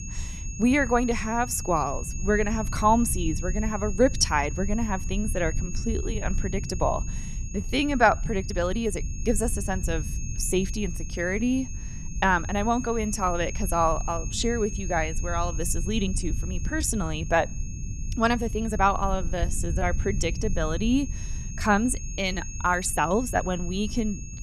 We are going to have squalls. We're going to have calm seas. We're going to have a riptide. We're going to have things that are completely unpredictable. The thing about predictability is it gives us a sense of safety and security. Um, and I won't go into all of it because I'll, I'll share with you guys where all of this is leading to for me personally. But one of the things about all of this is our predictability comes in ourselves that when we can.